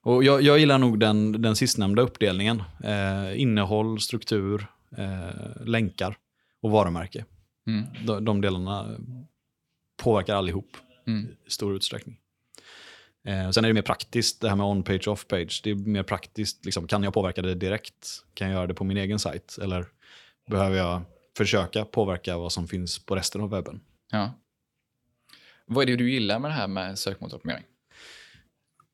Eh, och jag, jag gillar nog den, den sistnämnda uppdelningen. Eh, innehåll, struktur, eh, länkar och varumärke. Mm. De, de delarna påverkar allihop. Mm. i stor utsträckning. Eh, sen är det mer praktiskt, det här med on-page och off-page. Det är mer praktiskt. Liksom, kan jag påverka det direkt? Kan jag göra det på min egen sajt? Eller behöver jag försöka påverka vad som finns på resten av webben? Ja. Vad är det du gillar med det här med sökmotoroptimering?